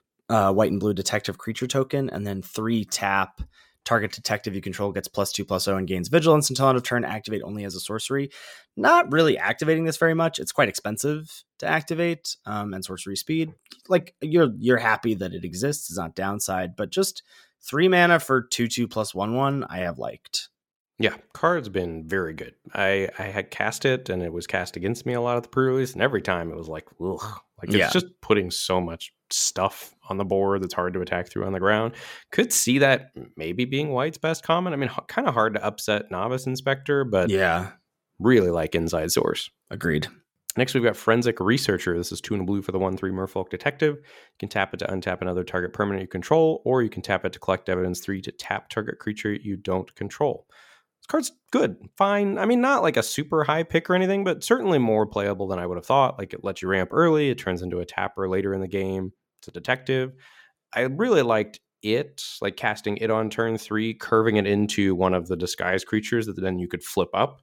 White and Blue Detective Creature Token, and then three tap. Target Detective you control gets plus two plus zero and gains Vigilance until end of turn. Activate only as a Sorcery. Not really activating this very much. It's quite expensive to activate um, and Sorcery speed. Like you're you're happy that it exists. It's not downside, but just. Three mana for two two plus one one. I have liked. Yeah, card's been very good. I I had cast it and it was cast against me a lot of the previous and every time it was like, ugh, like it's yeah. just putting so much stuff on the board that's hard to attack through on the ground. Could see that maybe being white's best common. I mean, h- kind of hard to upset novice inspector, but yeah, really like inside source. Agreed. Next we've got Forensic Researcher. This is two and blue for the one three Merfolk detective. You can tap it to untap another target permanent you control, or you can tap it to collect evidence three to tap target creature you don't control. This card's good, fine. I mean, not like a super high pick or anything, but certainly more playable than I would have thought. Like it lets you ramp early, it turns into a tapper later in the game. It's a detective. I really liked it, like casting it on turn three, curving it into one of the disguised creatures that then you could flip up